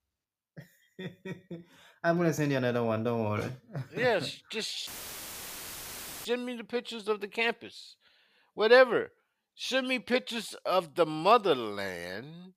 I'm going to send you another one, don't worry. yes, just send me the pictures of the campus. Whatever. Send me pictures of the motherland.